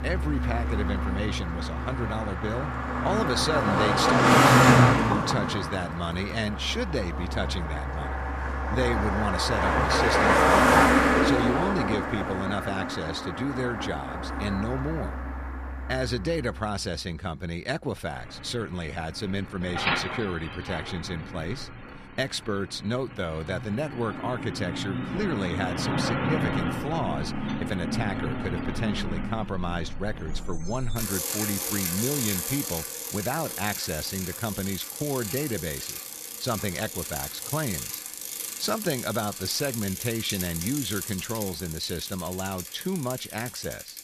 every packet of information was a $100 bill, all of a sudden they'd start to think about who touches that money and should they be touching that money. They would want to set up the system properly so you only give people enough access to do their jobs and no more. As a data processing company, Equifax certainly had some information security protections in place. Experts note, though, that the network architecture clearly had some significant flaws if an attacker could have potentially compromised records for 143 million people without accessing the company's core databases, something Equifax claims. Something about the segmentation and user controls in the system allowed too much access.